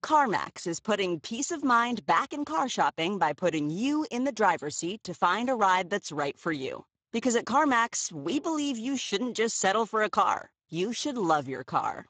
CarMax is putting peace of mind back in car shopping by putting you in the driver's seat to find a ride that's right for you. Because at CarMax, we believe you shouldn't just settle for a car, you should love your car.